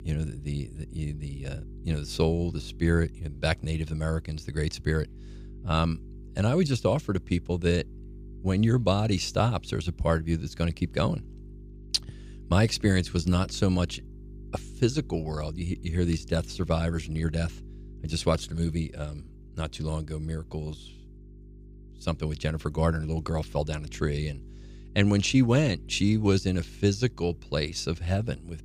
you know the the, the, the uh, you know the soul the spirit you know, back native americans the great spirit um, and i would just offer to people that when your body stops there's a part of you that's going to keep going my experience was not so much a physical world. You, you hear these death survivors, near death. I just watched a movie um, not too long ago, Miracles, something with Jennifer Gardner. A little girl fell down a tree. And, and when she went, she was in a physical place of heaven with